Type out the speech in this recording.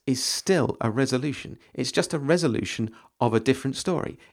is still a resolution. It's just a resolution of a different story.